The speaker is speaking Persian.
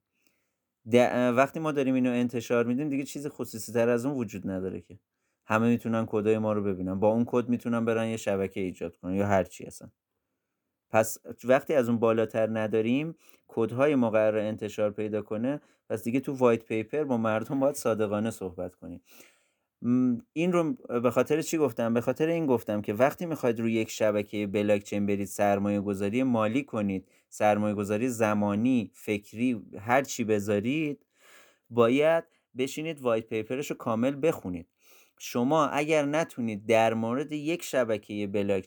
وقتی ما داریم اینو انتشار میدیم دیگه چیز خصوصی تر از اون وجود نداره که همه میتونن کدای ما رو ببینن با اون کد میتونن برن یه شبکه ایجاد کنن یا هر چی اصلا پس وقتی از اون بالاتر نداریم کدهای ما قرار انتشار پیدا کنه پس دیگه تو وایت پیپر با مردم باید صادقانه صحبت کنیم این رو به خاطر چی گفتم به خاطر این گفتم که وقتی میخواید روی یک شبکه بلاکچین برید سرمایه گذاری مالی کنید سرمایه گذاری زمانی فکری هر چی بذارید باید بشینید وایت پیپرش رو کامل بخونید شما اگر نتونید در مورد یک شبکه